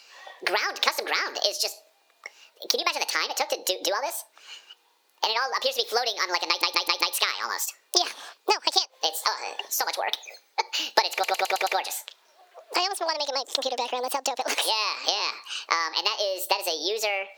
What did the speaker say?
ground, custom ground is just Can you imagine the time it took to do do all this? and it all appears to be floating on like a night sky almost yeah no i can't it's oh so much work but it's gorgeous i almost want to make it my computer background that's how dope it looks yeah yeah um, and that is that is a user